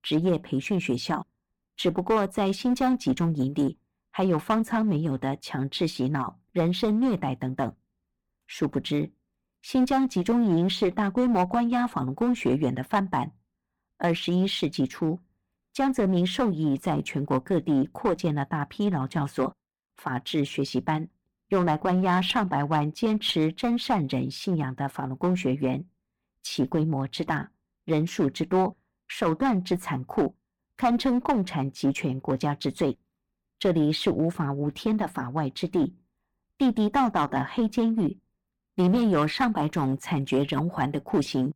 职业培训学校，只不过在新疆集中营里，还有方舱没有的强制洗脑、人身虐待等等。殊不知，新疆集中营是大规模关押法轮功学员的翻版。二十一世纪初，江泽民授意在全国各地扩建了大批劳教所、法治学习班，用来关押上百万坚持真善人信仰的法轮功学员。其规模之大，人数之多，手段之残酷，堪称共产集权国家之最。这里是无法无天的法外之地，地地道道的黑监狱。里面有上百种惨绝人寰的酷刑